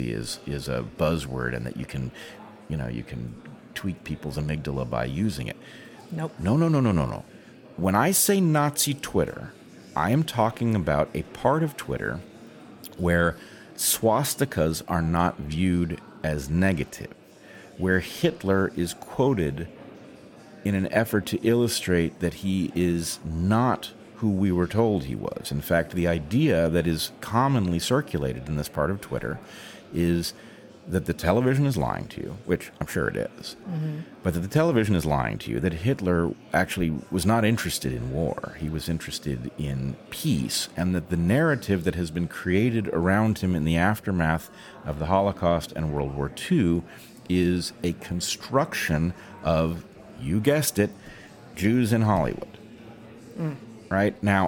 is, is a buzzword and that you can you know you can tweak people's amygdala by using it. Nope. No no no no no no. When I say Nazi Twitter, I am talking about a part of Twitter where swastikas are not viewed as negative, where Hitler is quoted in an effort to illustrate that he is not who we were told he was. In fact, the idea that is commonly circulated in this part of Twitter is. That the television is lying to you, which I'm sure it is, mm-hmm. but that the television is lying to you, that Hitler actually was not interested in war. He was interested in peace, and that the narrative that has been created around him in the aftermath of the Holocaust and World War II is a construction of, you guessed it, Jews in Hollywood. Mm. Right? Now.